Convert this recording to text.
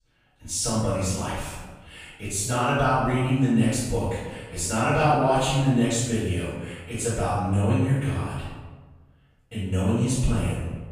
in somebody's life. It's not about reading the next book, it's not about watching the next video, it's about knowing your God and knowing His plan